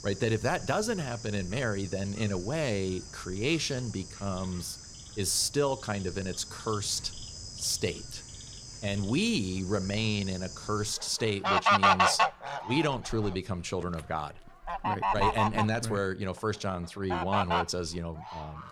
right? That if that doesn't happen in Mary, then in a way, creation becomes is still kind of in its cursed state. And we remain in a cursed state, which means we don't truly become children of God right, right. Yeah. And, and that's right. where you know 1 john 3 1 where it says you know,